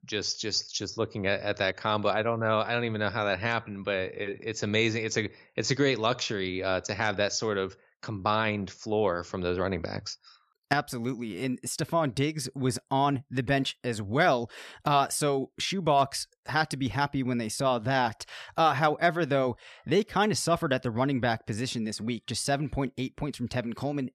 just just just looking at at that combo I don't know I don't even know how that happened but it, it's amazing it's a it's a great luxury uh, to have that sort of combined floor from those running backs Absolutely. And Stefan Diggs was on the bench as well. Uh, so Shoebox had to be happy when they saw that. Uh, however, though, they kind of suffered at the running back position this week, just 7.8 points from Tevin Coleman.